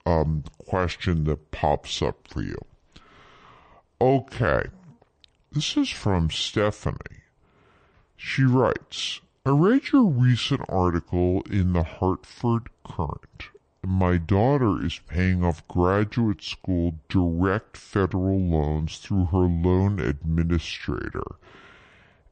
um, question that pops up for you. Okay. This is from Stephanie. She writes I read your recent article in the Hartford Current. My daughter is paying off graduate school direct federal loans through her loan administrator.